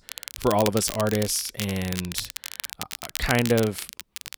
for all of us artists and uh, kind of